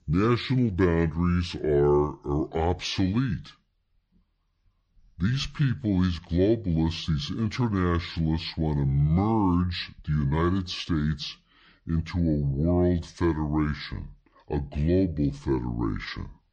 national boundaries are are obsolete. These people these globalists these internationalists want to merge the United States into a world federation a global federation